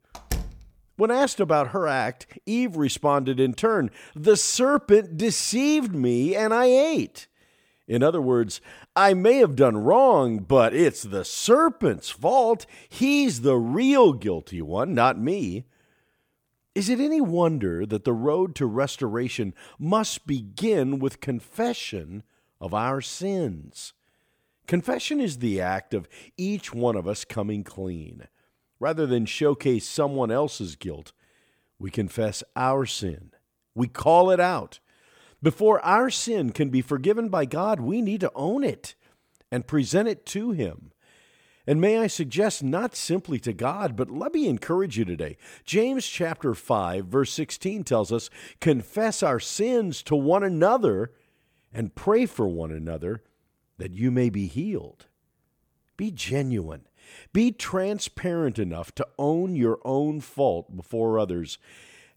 When asked about her act, Eve responded in turn, The serpent deceived me and I ate. In other words, I may have done wrong, but it's the serpent's fault. He's the real guilty one, not me. Is it any wonder that the road to restoration must begin with confession? of our sins confession is the act of each one of us coming clean rather than showcase someone else's guilt we confess our sin we call it out before our sin can be forgiven by god we need to own it and present it to him and may i suggest not simply to god but let me encourage you today james chapter 5 verse 16 tells us confess our sins to one another and pray for one another that you may be healed. Be genuine. Be transparent enough to own your own fault before others